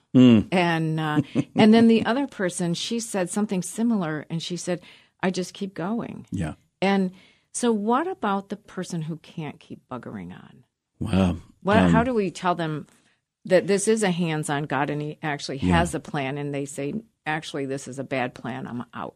mm. and uh, and then the other person she said something similar, and she said, "I just keep going." Yeah. And so, what about the person who can't keep buggering on? Wow. Well, what, um, how do we tell them that this is a hands-on God, and He actually yeah. has a plan? And they say, "Actually, this is a bad plan. I'm